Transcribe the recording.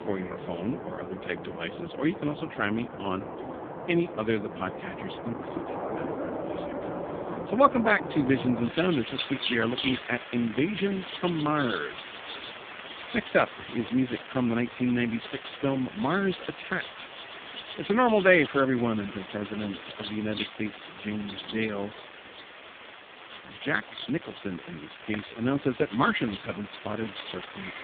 for your phone or other type devices. Or you can also try me on any other of the podcatchers, including Apple Music. So, welcome back to Visions and Sound, as this week we are looking at Invasions from Mars. Next up is music from the 1996 film Mars Attacks. It's a normal day for everyone until President of the United States James Dale jack nicholson in this case announces that martians have been spotted circling